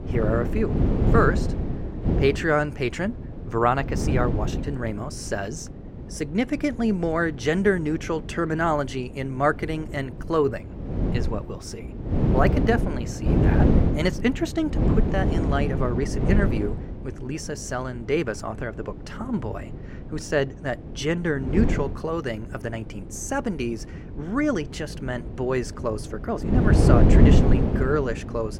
Here are a few. First, Patreon patron Veronica CR Washington Ramos says, Significantly more gender neutral terminology in marketing and clothing is what we'll see. Well, I could definitely see that. And it's interesting to put that in light of our recent interview with Lisa Sellen Davis, author of the book Tomboy, who said that gender neutral clothing of the 1970s really just meant boys' clothes for girls. You never saw traditionally girlish